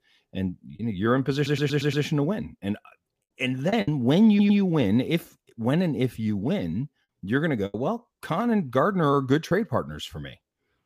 and you know you're in position to win. And and then when you win, if when and if you win, you're going to go well. Khan and Gardner are good trade partners for me.